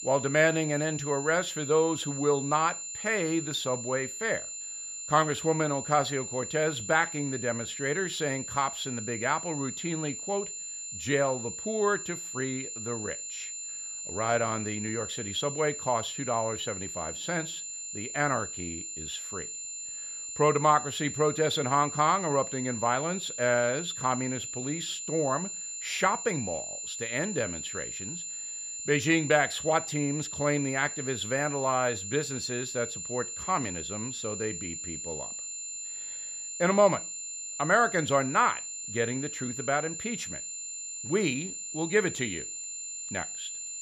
while demanding an end to arrest for those who will not pay the subway fare. Congresswoman Ocasio Cortez backing the demonstrators, saying cops in the Big Apple routinely, quote, jail the poor to free the rich. A ride on the New York City subway costs $2.75. The anarchy is free. Pro-democracy protests in Hong Kong erupting in violence as communist police storm shopping malls to end demonstrations. Beijing-backed SWAT teams claim the activists vandalized businesses that support communism so they beat people up. In a moment, Americans are not getting the truth about impeachment. We will give it to you next.